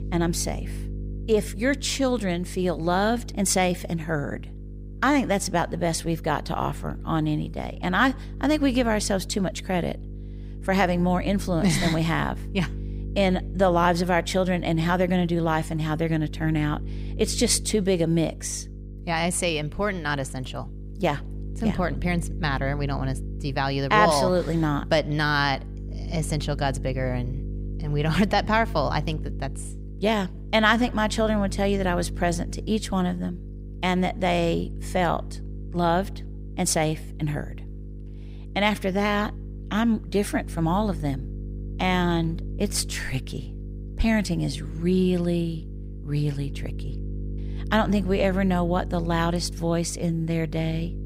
and i'm safe if your children feel loved and safe and heard i think that's about the best we've got to offer on any day and i i think we give ourselves too much credit for having more influence than we have yeah in the lives of our children and how they're going to do life and how they're going to turn out. It's just too big a mix. Yeah, I say important, not essential. Yeah. It's yeah. important. Parents matter and we don't want to devalue the role. Absolutely not. But not essential. God's bigger and and we don't have that powerful. I think that that's yeah. And I think my children would tell you that I was present to each one of them and that they felt loved and safe and heard. And after that, I'm different from all of them. And it's tricky. Parenting is really, really tricky. I don't think we ever know what the loudest voice in their day